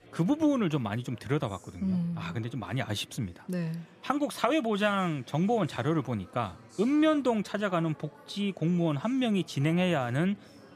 그 부분을 좀 많이 좀 들여다봤거든요. 음. 아, 근데 좀 많이 아쉽습니다. 네. 한국 사회보장 정보원 자료를 보니까 읍면동 찾아가는 복지 공무원 한 명이 진행해야 하는